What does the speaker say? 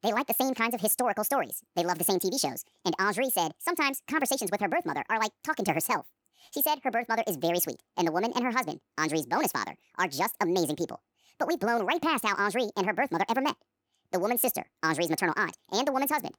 They like the same kinds of historical stories. They love the same TV shows. And Angerie said, "Sometimes conversations with her birth mother are like talking to herself." She said her birth mother is very sweet, and the woman and her husband, Andre's bonus father, are just amazing people. But we've blown right past how Angerie and her birth mother ever met. The woman's sister, Angerie's maternal aunt, and the woman's husband,